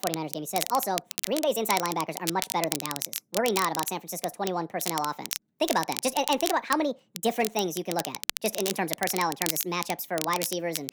49ers game. He says Also, Green Bay's inside linebackers are much better than Dallas's. Worry not about San Francisco's 21 personnel offense. Think about that. Just, and, and think about how many different things you can look at. Just in, in terms of personnel, in terms of matchups for wide receivers and,